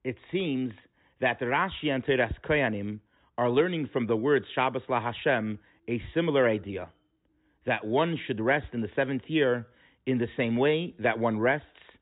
It seems that Rashi and Teraskayanim are learning from the words Shabbos Hashem a similar idea that one should rest in the seventh year in the same way that one rests